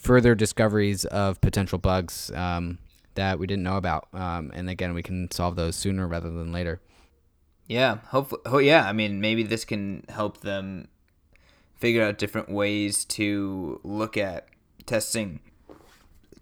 further discoveries of potential bugs um, that we didn't know about. Um, And again, we can solve those sooner rather than later. Yeah, hopefully. Yeah, I mean, maybe this can help them figure out different ways to look at testing